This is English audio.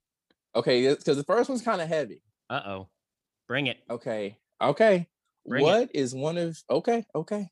okay cuz the first one's kind of heavy uh-oh bring it okay okay bring what it. is one of okay okay